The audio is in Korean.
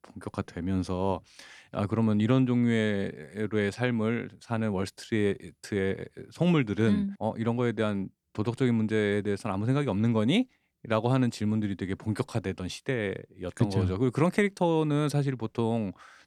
본격화되면서 아, 그러면 이런 종류의 삶을 사는 월스트리트의 속물들은 음. 어, 이런 거에 대한 도덕적인 문제에 대해서는 아무 생각이 없는 거니?라고 하는 질문들이 되게 본격화되던 시대였던 그쵸. 거죠. 그리고 그런 캐릭터는 사실 보통